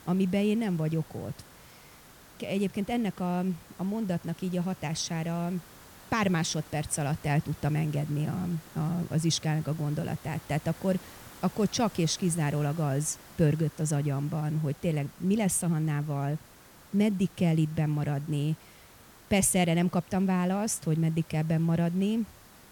amiben én nem vagyok ott. Egyébként ennek a, a mondatnak így a hatására pár másodperc alatt el tudtam engedni a, a, az iskának a gondolatát. Tehát akkor, akkor csak és kizárólag az pörgött az agyamban, hogy tényleg mi lesz a hannával, meddig kell itt maradni. Persze erre nem kaptam választ, hogy meddig kell ebben maradni.